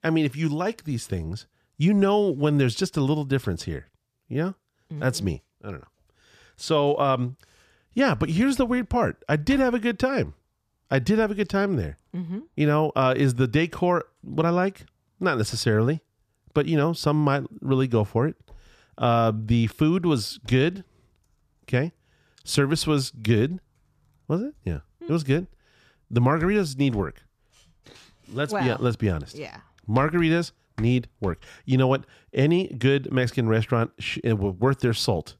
I mean, if you like these things. You know when there's just a little difference here yeah mm-hmm. that's me I don't know so um yeah but here's the weird part I did have a good time I did have a good time there mm-hmm. you know uh is the decor what I like not necessarily but you know some might really go for it uh the food was good okay service was good was it yeah mm-hmm. it was good the margaritas need work let's well, be, let's be honest yeah margaritas Need work. You know what? Any good Mexican restaurant sh- worth their salt,